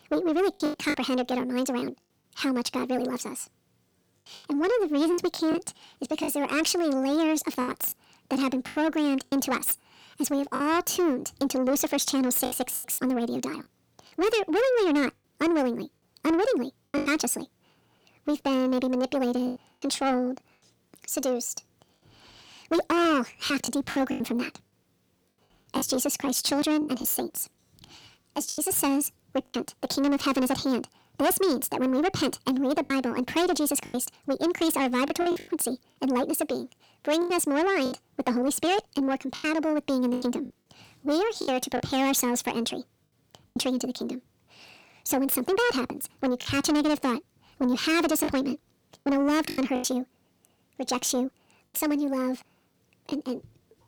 We we really can't comprehend or get our minds around how much God really loves us. And one of the reasons we can't is because there are actually layers of thoughts that have been programmed into us, as we have all tuned into Lucifer's channel six six six on the radio dial. Whether willingly or not, unwillingly, unwittingly, unconsciously, we've been maybe manipulated, controlled, seduced. We all have to deprogram from that as Jesus Christ's children and his saints. As Jesus says, repent, the kingdom of heaven is at hand. This means that when we repent and read the Bible and pray to Jesus Christ, we increase our vibratory frequency and lightness of being, bringing us more aligned with the Holy Spirit and more compatible with being in the kingdom. We are here to prepare ourselves for entry, entry into the kingdom. So when something bad happens, when you catch a negative thought, when you have a disappointment, when a loved one hurts you, Rejects you when someone you love and, and